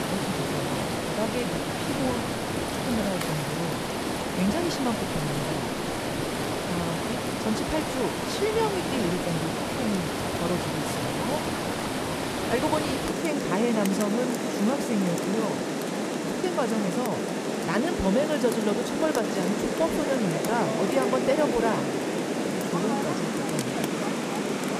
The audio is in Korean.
뭐, 지금 보세요. 바닥에 눕히고 폭행을 할 정도로 굉장히 심한 폭행입니다. 아, 이 전치 8주 실명위기에 이를 정도의 폭행이 벌어지고 있어요. 알고 보니 이 폭행 가해 남성은 중학생이었고요. 폭행 과정에서 나는 범행을 저질러도 처벌받지 않은 촉법 소년이니까 어디 한번 때려보라 이렇게 조롱까지 했다고 합니다.